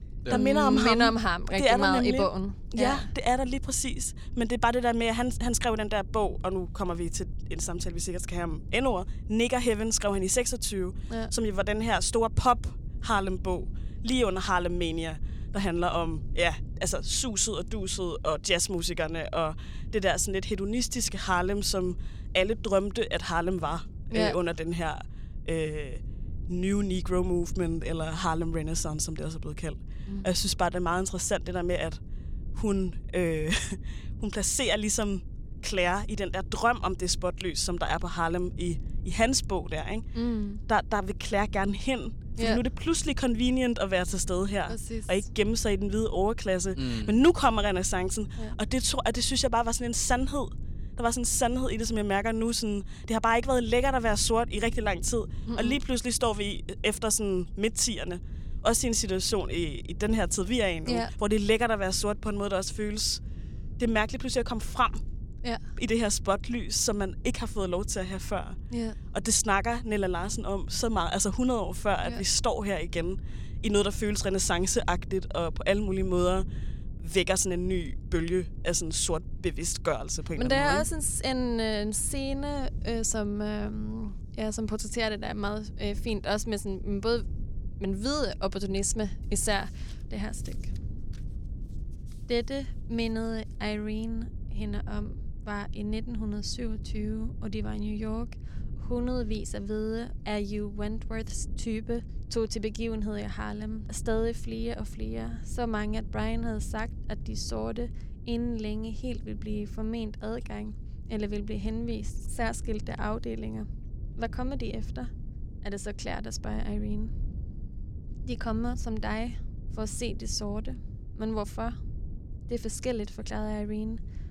Ja. Der minder om ham, minder om ham. rigtig det er meget i bogen. Ja, ja, det er der lige præcis. Men det er bare det der med, at han, han skrev den der bog, og nu kommer vi til en samtale, vi sikkert skal have om endnu. Nigger Heaven skrev han i 26, ja. som jo var den her store pop-Harlem-bog, lige under Harlem-mania, der handler om ja, altså suset og duset og jazzmusikerne og det der sådan lidt hedonistiske Harlem, som alle drømte, at Harlem var ja. øh, under den her... Øh, New Negro Movement, eller Harlem Renaissance, som det også er blevet kaldt. Mm. Og jeg synes bare, det er meget interessant, det der med, at hun øh, hun placerer ligesom Claire i den der drøm om det spotlys som der er på Harlem i, i hans bog, der, ikke? Mm. Der, der vil Claire gerne hen. For yeah. nu er det pludselig convenient at være til stede her, Precis. og ikke gemme sig i den hvide overklasse. Mm. Men nu kommer renaissancen, yeah. og det, tro, at det synes jeg bare var sådan en sandhed. Der var sådan en sandhed i det, som jeg mærker nu. Sådan, det har bare ikke været lækkert at være sort i rigtig lang tid. Og lige pludselig står vi efter midt også i en situation i, i den her tid, vi er i nu, yeah. hvor det er at være sort på en måde, der også føles... Det er mærkeligt pludselig at komme frem yeah. i det her spotlys, som man ikke har fået lov til at have før. Yeah. Og det snakker Nella Larsen om så meget, altså 100 år før, at yeah. vi står her igen i noget, der føles renaissanceagtigt og på alle mulige måder vækker sådan en ny bølge af sådan en sort bevidstgørelse på en men eller måde. Men der er også en scene, øh, som, øh, ja, som portrætterer det der meget øh, fint, også med sådan, men både men hvid opportunisme, især det her stykke. Dette mindede Irene hende om, var i 1927, og de var i New York, hundredvis af hvide af you Wentworths type tog til begivenhed i Harlem. Stadig flere og flere. Så mange, at Brian havde sagt, at de sorte inden længe helt ville blive forment adgang eller ville blive henvist særskilte afdelinger. Hvad kommer de efter? Er det så klart der spørger Irene? De kommer som dig for at se de sorte. Men hvorfor? Det er forskelligt, forklarede Irene.